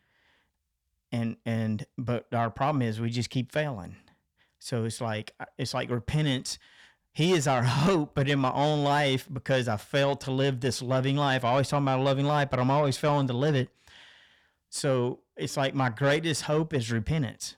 and and but our problem is we just keep failing, so it's like it's like repentance. He is our hope, but in my own life, because I failed to live this loving life, I always talk about a loving life, but I'm always failing to live it. So it's like my greatest hope is repentance